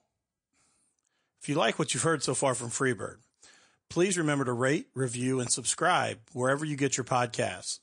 If you like what you've heard so far from Freebird, please remember to rate, review and subscribe wherever you get your podcasts.